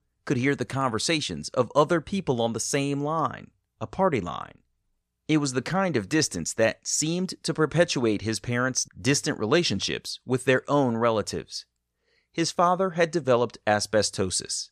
could hear the conversations of other people on the same line-a party line. It was the kind of distance that seemed to perpetuate his parents' distant relationships with their own relatives his father had developed asbestosis